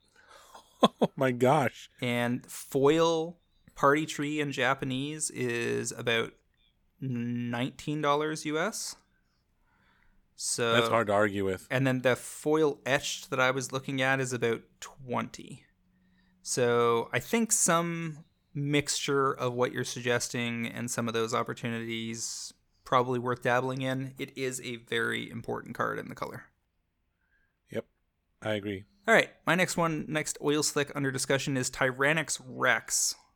Oh my gosh. And foil party tree in Japanese is about $19 US. So That's hard to argue with. And then the foil etched that I was looking at is about 20. So I think some mixture of what you're suggesting and some of those opportunities probably worth dabbling in. It is a very important card in the color. Yep. I agree all right my next one next oil slick under discussion is Tyrannix rex